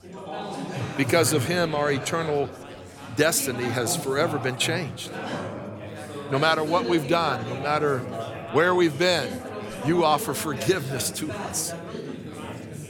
Because of him, our eternal destiny has forever been changed. No matter what we've done, no matter where we've been, you offer forgiveness to us.